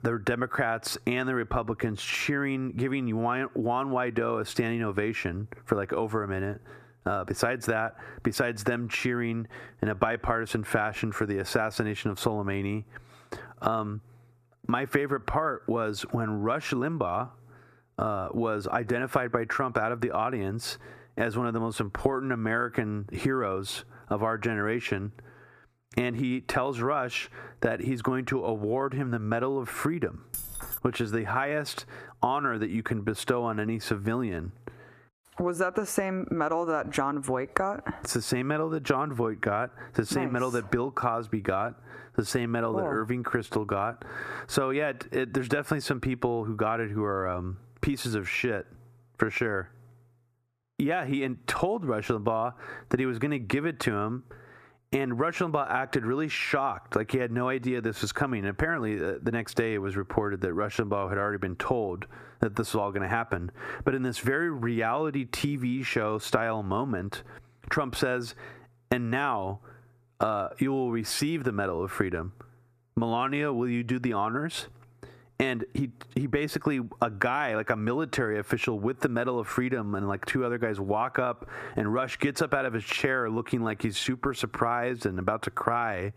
the Democrats and the Republicans cheering, giving Juan, Juan Guaido a standing ovation for, like, over a minute, uh, besides that, besides them cheering... In a bipartisan fashion for the assassination of Soleimani. Um, my favorite part was when Rush Limbaugh uh, was identified by Trump out of the audience as one of the most important American heroes of our generation. And he tells Rush that he's going to award him the Medal of Freedom, which is the highest honor that you can bestow on any civilian. Was that the same medal that John Voigt got? It's the same medal that John Voigt got. The same nice. medal that Bill Cosby got. The same medal that Irving Crystal got. So, yeah, it, it, there's definitely some people who got it who are um, pieces of shit, for sure. Yeah, he had told Rush Limbaugh that he was going to give it to him. And Rush Limbaugh acted really shocked. Like he had no idea this was coming. And apparently, uh, the next day it was reported that Rush Limbaugh had already been told. That this is all going to happen, but in this very reality TV show style moment, Trump says, "And now, uh, you will receive the Medal of Freedom. Melania, will you do the honors?" And he—he he basically a guy like a military official with the Medal of Freedom, and like two other guys walk up and Rush gets up out of his chair, looking like he's super surprised and about to cry,